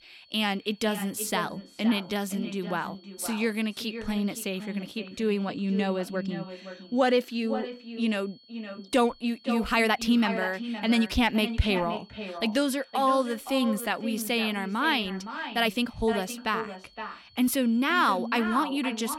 and it doesn't sell and it doesn't do well? So you're going to keep playing it safe. You're going to keep doing what you know is working. What if you, you know, don't you you hire that team member and then you can't make payroll? Like those are all the things that we say in our mind that I think hold us back. And so now I want you to just